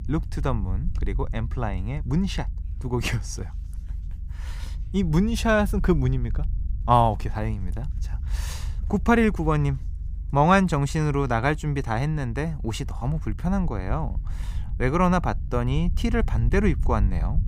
룩트 o 문 그리고 엠플라잉의 문샷 두 곡이었어요. 이 문샷은 그 문입니까? 아, 오케이. 다행입니다. 자. 9819번 님. 멍한 정신으로 나갈 준비 다 했는데 옷이 너무 불편한 거예요. 왜 그러나 봤더니 티를 반대로 입고 왔네요.